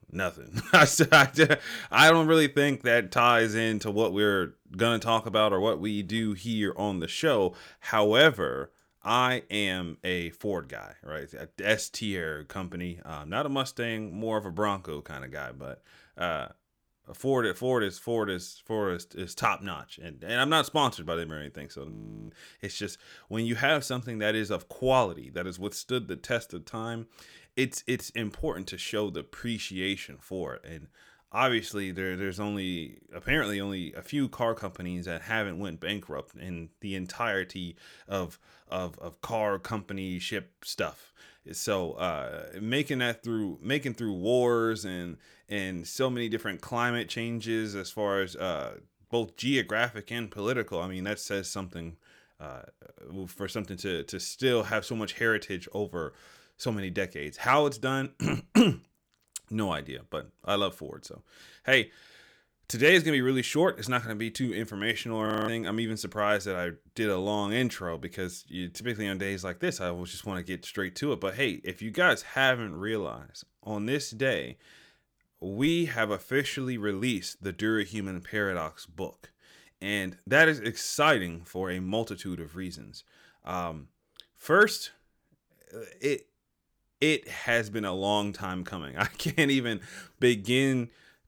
nothing. I don't really think that ties into what we're gonna talk about or what we do here on the show. However, I am a Ford guy, right? A tier company, um, not a Mustang, more of a Bronco kind of guy, but. Uh, Ford, Ford is Ford is Forest is, is top notch, and and I'm not sponsored by them or anything, so It's just when you have something that is of quality that has withstood the test of time, it's it's important to show the appreciation for it. And obviously, there there's only apparently only a few car companies that haven't went bankrupt in the entirety of of, of car company ship stuff. So uh, making that through making through wars and and so many different climate changes as far as uh, both geographic and political. I mean, that says something uh, for something to, to still have so much heritage over so many decades. How it's done. no idea. But I love Ford. So, hey. Today is gonna to be really short. It's not gonna to be too informational or anything. I'm even surprised that I did a long intro because you typically on days like this I just want to get straight to it. But hey, if you guys haven't realized on this day, we have officially released the Dura Human Paradox book, and that is exciting for a multitude of reasons. Um, first, it it has been a long time coming. I can't even begin.